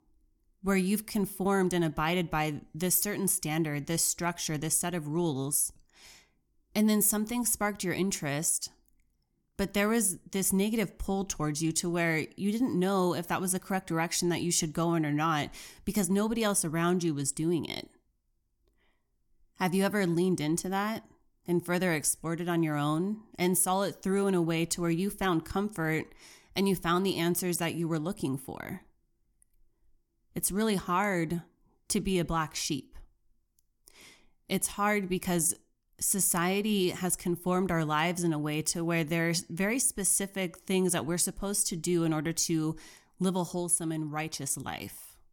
where you've conformed and abided by this certain standard, this structure, this set of rules. And then something sparked your interest, but there was this negative pull towards you to where you didn't know if that was the correct direction that you should go in or not because nobody else around you was doing it. Have you ever leaned into that and further explored it on your own and saw it through in a way to where you found comfort and you found the answers that you were looking for? It's really hard to be a black sheep. It's hard because society has conformed our lives in a way to where there's very specific things that we're supposed to do in order to live a wholesome and righteous life.